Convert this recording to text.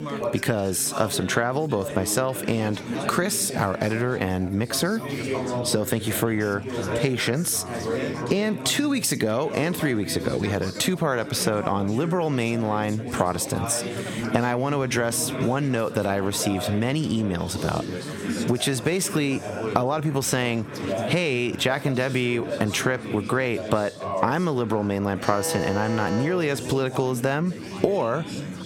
because of some travel, both myself and Chris, our editor and mixer. So, thank you for your patience. And two weeks ago and three weeks ago, we had a two part episode on liberal mainline Protestants. And I want to address one note that I received many emails about, which is basically a lot of people saying, Hey, Jack and Debbie and Tripp were great, but I'm a liberal mainline Protestant and I'm not nearly as political as them, or